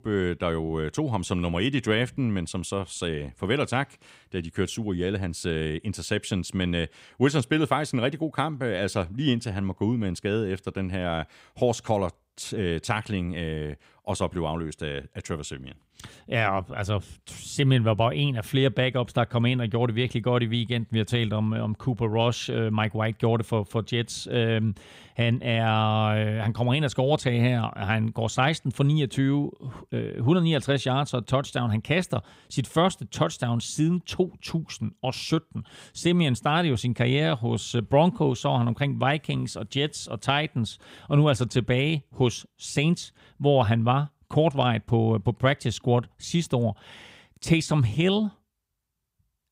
øh, der jo øh, tog ham som nummer et i draften, men som så sagde farvel og tak, da de kørte sur i alle hans øh, interceptions. Men øh, Winston spillede faktisk en rigtig god kamp, øh, altså lige indtil han må gå ud med en skade efter den her horse collar øh, tackling øh, og så blev afløst af, af Trevor Simeon. Ja, altså simpelthen var bare en af flere backups, der kom ind og gjorde det virkelig godt i weekenden. Vi har talt om, om Cooper Rush, Mike White gjorde det for for Jets. Øhm, han er, han kommer ind og skal overtage her. Han går 16 for 29, 159 yards og touchdown. Han kaster sit første touchdown siden 2017. Simeon startede jo sin karriere hos Broncos, så han omkring Vikings og Jets og Titans, og nu altså tilbage hos Saints, hvor han var kortvejet på, på practice squad sidste år. Til som hel øh,